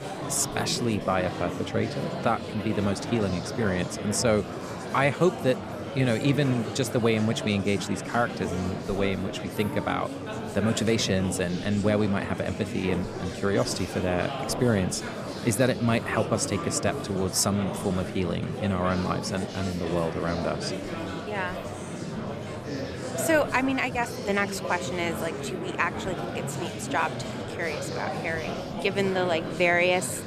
especially by a perpetrator. That can be the most healing experience. And so I hope that you know even just the way in which we engage these characters and the way in which we think about their motivations and and where we might have empathy and, and curiosity for their experience is that it might help us take a step towards some form of healing in our own lives and and in the world around us yeah so i mean i guess the next question is like do we actually think it's snape's job to be curious about harry given the like various